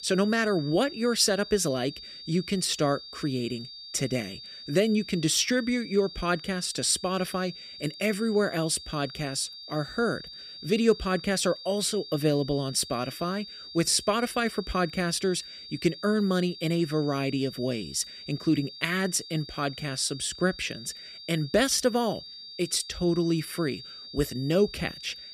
So no matter what your setup is like, you can start creating today. Then you can distribute your podcast to Spotify and everywhere else podcasts are heard. Video podcasts are also available on Spotify. With Spotify for Podcasters, you can earn money in a variety of ways, including ads and podcast subscriptions. And best of all, it's totally free with no catch.